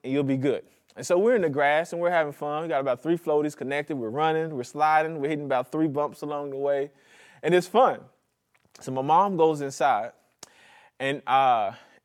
and you'll be good and so we're in the grass and we're having fun we got about three floaties connected we're running we're sliding we're hitting about three bumps along the way and it's fun so my mom goes inside and uh,